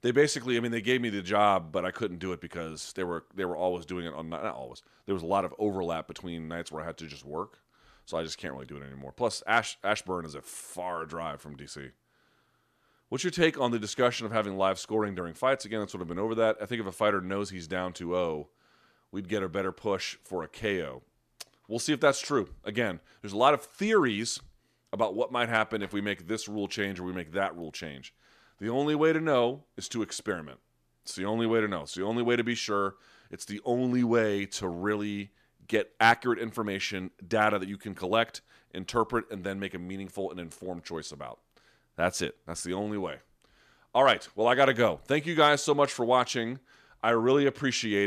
They basically, I mean, they gave me the job, but I couldn't do it because they were they were always doing it on not always. There was a lot of overlap between nights where I had to just work. So I just can't really do it anymore. Plus Ash, Ashburn is a far drive from DC. What's your take on the discussion of having live scoring during fights again? That's sort of been over that. I think if a fighter knows he's down to 0 we'd get a better push for a KO. We'll see if that's true. Again, there's a lot of theories about what might happen if we make this rule change or we make that rule change. The only way to know is to experiment. It's the only way to know. It's the only way to be sure. It's the only way to really get accurate information, data that you can collect, interpret, and then make a meaningful and informed choice about. That's it. That's the only way. All right. Well, I got to go. Thank you guys so much for watching. I really